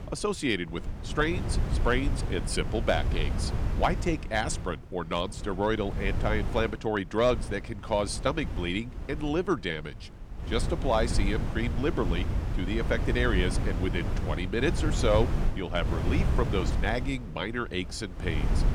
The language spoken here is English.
associated with strains, sprains, and simple backaches. Why take aspirin or non-steroidal anti-inflammatory drugs that can cause stomach bleeding and liver damage? Just apply CM Cream liberally. To the affected areas, and within 20 minutes or so, you'll have relief from those nagging minor aches and pains.